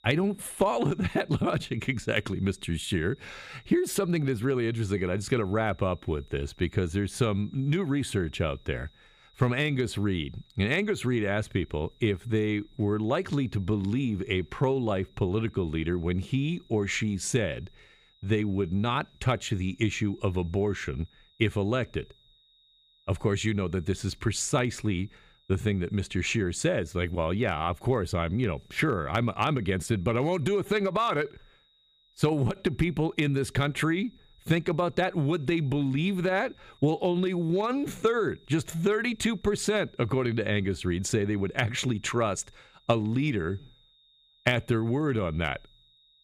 I don't follow that logic exactly, Mister Sheer. Here's something that's really interesting, and I'm just going to wrap up with this because there's some new research out there from Angus Reid. And Angus Reid asked people if they were likely to believe a pro-life political leader when he or she said they would not touch the issue of abortion if elected. Of course you know that this is precisely the thing that Mr. Shear says like well yeah of course I'm you know sure I'm I'm against it but I won't do a thing about it. So what do people in this country Think about that. Would they believe that? Well, only one third, just thirty-two percent, according to Angus Reid, say they would actually trust a leader at their word on that.